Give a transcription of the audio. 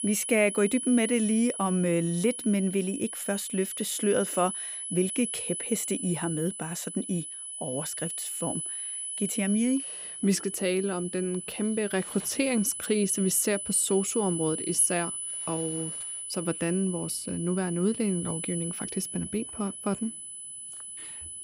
Vi skal gå i dybden med det lige om lidt, men vil I ikke først løfte sløret for, hvilke kæpheste I har med, bare sådan i overskriftsform. G-t-a-m-j. Vi skal tale om den kæmpe rekrutteringskrise, vi ser på socioområdet især, og så hvordan vores nuværende udlændingslovgivning faktisk spænder ben på for den?